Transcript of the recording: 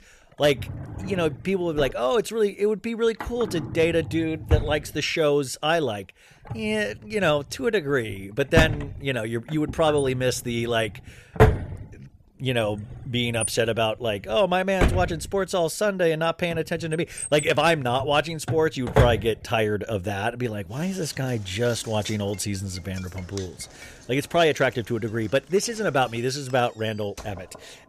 like, you know, people would be like, oh, it's really it would be really cool to date a dude that likes the shows I like, yeah, you know, to a degree. But then, you know, you're, you would probably miss the like, you know, being upset about like, oh, my man's watching sports all Sunday and not paying attention to me. Like, if I'm not watching sports, you would probably get tired of that and be like, why is this guy just watching old seasons of Vanderpump Rules? Like, it's probably attractive to a degree, but this isn't about me. This is about Randall Emmett.